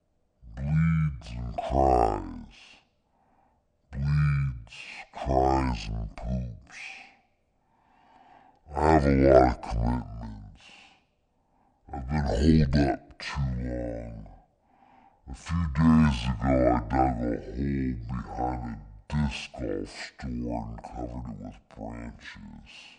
Bleeds and cries. Bleeds, cries, and poops. I have a lot of commitments. I've been holed up too long. A few days ago I dug a hole behind a disc golf store and covered it with branches.